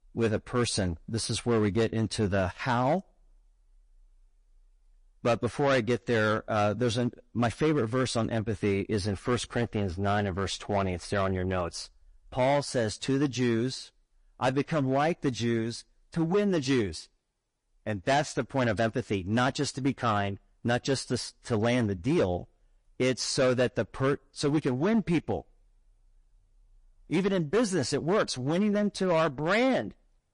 with a person. This is where we get into the how. But before I get there, uh, there's an, my favorite verse on empathy is in 1 Corinthians 9 and verse 20. It's there on your notes. Paul says to the Jews, "'I've become like the Jews to win the Jews. And that's the point of empathy—not just to be kind, not just to, to land the deal. It's so that the per- so we can win people. Even in business, it works, winning them to our brand.